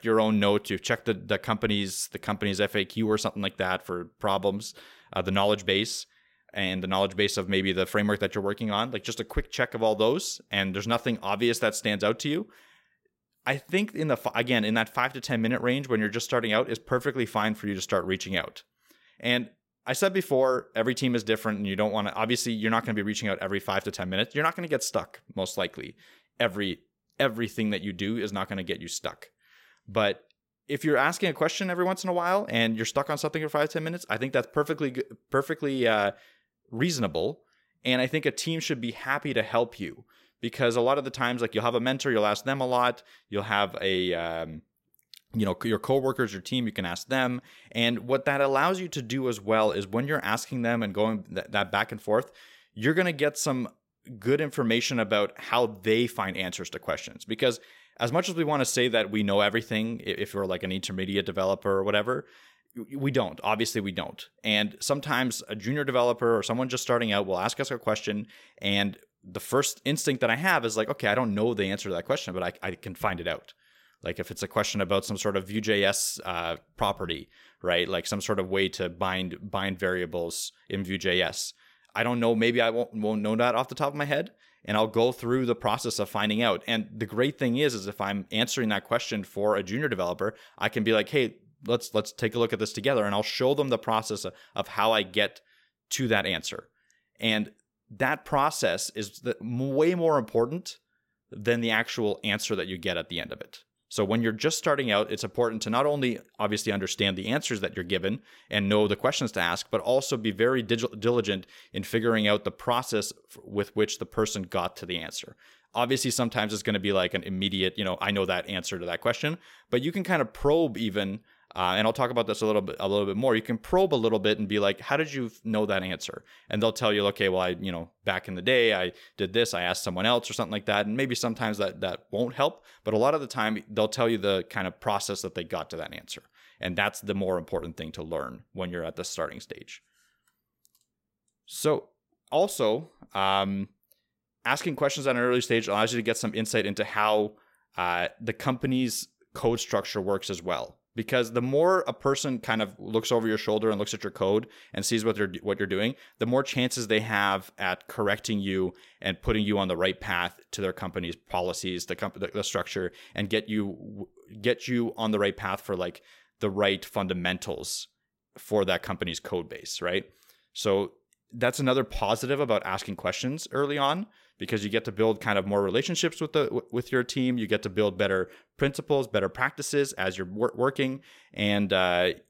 your own notes you've checked the, the, company's, the company's faq or something like that for problems uh, the knowledge base and the knowledge base of maybe the framework that you're working on like just a quick check of all those and there's nothing obvious that stands out to you i think in the again in that 5 to 10 minute range when you're just starting out is perfectly fine for you to start reaching out and i said before every team is different and you don't want to obviously you're not going to be reaching out every 5 to 10 minutes you're not going to get stuck most likely every everything that you do is not going to get you stuck but if you're asking a question every once in a while and you're stuck on something for 5 to 10 minutes i think that's perfectly perfectly uh Reasonable, and I think a team should be happy to help you because a lot of the times, like you'll have a mentor, you'll ask them a lot. You'll have a, um, you know, your coworkers, your team, you can ask them. And what that allows you to do as well is when you're asking them and going th- that back and forth, you're gonna get some good information about how they find answers to questions. Because as much as we want to say that we know everything, if you're like an intermediate developer or whatever. We don't. Obviously, we don't. And sometimes a junior developer or someone just starting out will ask us a question, and the first instinct that I have is like, okay, I don't know the answer to that question, but I I can find it out. Like if it's a question about some sort of Vue.js property, right? Like some sort of way to bind bind variables in Vue.js. I don't know. Maybe I won't, won't know that off the top of my head, and I'll go through the process of finding out. And the great thing is, is if I'm answering that question for a junior developer, I can be like, hey. Let's let's take a look at this together, and I'll show them the process of, of how I get to that answer. And that process is the, way more important than the actual answer that you get at the end of it. So when you're just starting out, it's important to not only obviously understand the answers that you're given and know the questions to ask, but also be very digil- diligent in figuring out the process with which the person got to the answer. Obviously, sometimes it's going to be like an immediate, you know, I know that answer to that question. But you can kind of probe even. Uh, and I'll talk about this a little bit, a little bit more. You can probe a little bit and be like, how did you know that answer? And they'll tell you, okay, well, I, you know, back in the day I did this, I asked someone else or something like that. And maybe sometimes that, that won't help, but a lot of the time they'll tell you the kind of process that they got to that answer. And that's the more important thing to learn when you're at the starting stage. So also, um, asking questions at an early stage allows you to get some insight into how, uh, the company's code structure works as well because the more a person kind of looks over your shoulder and looks at your code and sees what they're what you're doing the more chances they have at correcting you and putting you on the right path to their company's policies the company the structure and get you get you on the right path for like the right fundamentals for that company's code base right so that's another positive about asking questions early on because you get to build kind of more relationships with the with your team you get to build better principles better practices as you're working and